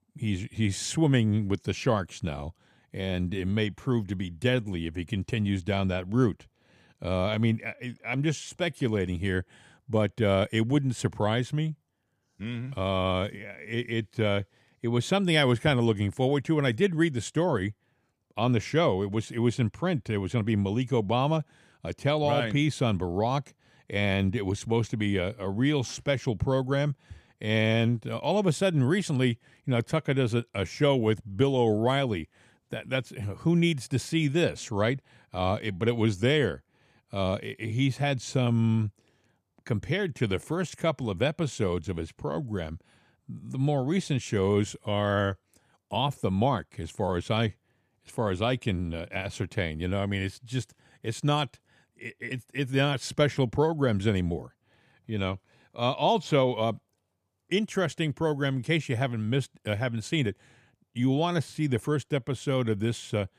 he's he's swimming with the sharks now, and it may prove to be deadly if he continues down that route. Uh, I mean, I'm just speculating here, but uh, it wouldn't surprise me. Mm-hmm. Uh, it it, uh, it was something I was kind of looking forward to, and I did read the story on the show. It was it was in print. It was going to be Malik Obama, a tell all right. piece on Barack, and it was supposed to be a, a real special program. And uh, all of a sudden, recently, you know, Tucker does a, a show with Bill O'Reilly. That that's who needs to see this, right? Uh, it, but it was there. Uh, it, he's had some. Compared to the first couple of episodes of his program, the more recent shows are off the mark, as far as I, as far as I can uh, ascertain. You know, I mean, it's just, it's not, it's it's not special programs anymore. You know. Uh, also, uh, interesting program. In case you haven't missed, uh, haven't seen it, you want to see the first episode of this uh,